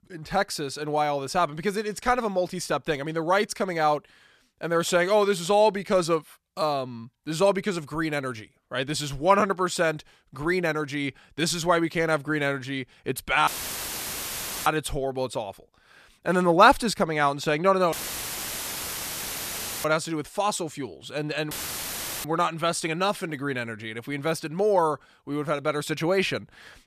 in texas and why all this happened because it, it's kind of a multi-step thing i mean the rights coming out and they're saying oh this is all because of um, this is all because of green energy right this is 100% green energy this is why we can't have green energy it's bad it's horrible it's awful and then the left is coming out and saying, "No, no, no! It has to do with fossil fuels, and and we're not investing enough into green energy. And if we invested more, we would have had a better situation."